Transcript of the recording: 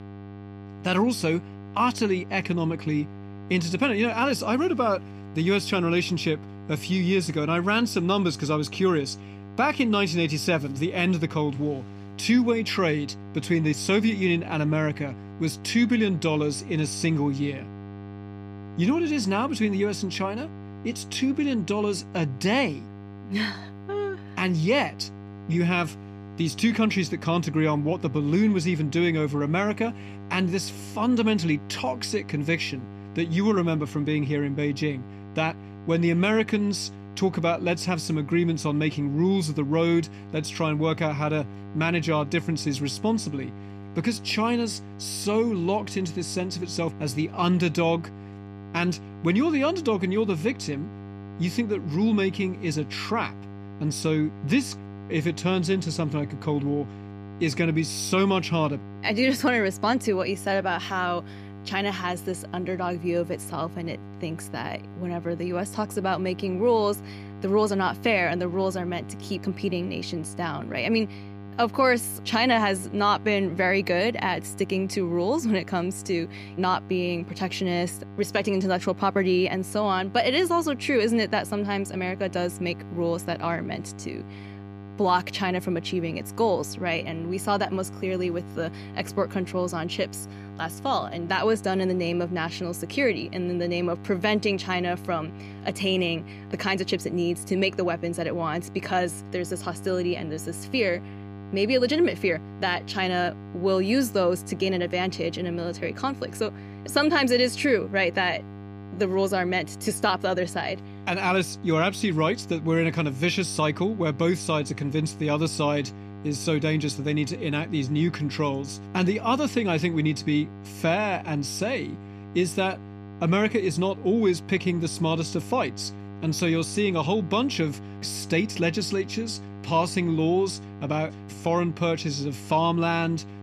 that are also utterly economically interdependent you know alice i wrote about the us-china relationship a few years ago and i ran some numbers because i was curious Back in 1987, the end of the Cold War, two way trade between the Soviet Union and America was $2 billion in a single year. You know what it is now between the US and China? It's $2 billion a day. and yet, you have these two countries that can't agree on what the balloon was even doing over America, and this fundamentally toxic conviction that you will remember from being here in Beijing that when the Americans talk about let's have some agreements on making rules of the road let's try and work out how to manage our differences responsibly because china's so locked into this sense of itself as the underdog and when you're the underdog and you're the victim you think that rulemaking is a trap and so this if it turns into something like a cold war is going to be so much harder. i do just want to respond to what you said about how. China has this underdog view of itself, and it thinks that whenever the US talks about making rules, the rules are not fair and the rules are meant to keep competing nations down, right? I mean, of course, China has not been very good at sticking to rules when it comes to not being protectionist, respecting intellectual property, and so on. But it is also true, isn't it, that sometimes America does make rules that are meant to? block China from achieving its goals right and we saw that most clearly with the export controls on chips last fall and that was done in the name of national security and in the name of preventing China from attaining the kinds of chips it needs to make the weapons that it wants because there's this hostility and there's this fear maybe a legitimate fear that China will use those to gain an advantage in a military conflict so sometimes it is true right that the rules are meant to stop the other side. And Alice, you're absolutely right that we're in a kind of vicious cycle where both sides are convinced the other side is so dangerous that they need to enact these new controls. And the other thing I think we need to be fair and say is that America is not always picking the smartest of fights. And so you're seeing a whole bunch of state legislatures passing laws about foreign purchases of farmland